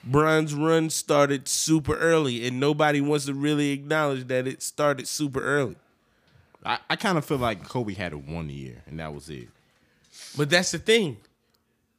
bronze run started super early, and nobody wants to really acknowledge that it started super early. I I kind of feel like Kobe had a one year, and that was it. But that's the thing.